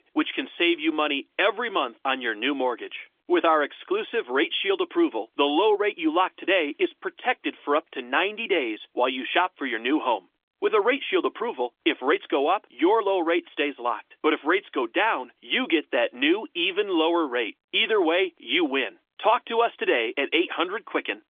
which can save you money every month on your new mortgage. With our exclusive Rate Shield approval, the low rate you lock today is protected for up to 90 days while you shop for your new home. With a rate shield approval, if rates go up, your low rate stays locked. But if rates go down, you get that new, even lower rate. Either way, you win talk to us today at 800-quicken